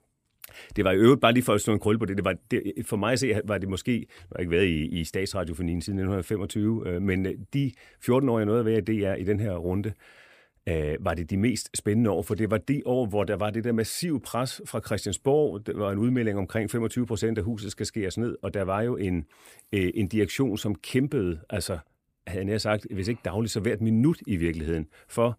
Det var jo øvrigt, bare lige for at stå en krøl på det. det, var, det for mig så var det måske, jeg har ikke været i, i Statsradio for siden 1925, men de 14 år, jeg nåede at være det DR i den her runde, var det de mest spændende år, for det var det år, hvor der var det der massive pres fra Christiansborg. Det var en udmelding omkring 25 procent af huset skal skæres ned, og der var jo en en direktion, som kæmpede, altså havde jeg nær sagt, hvis ikke dagligt så hvert minut i virkeligheden, for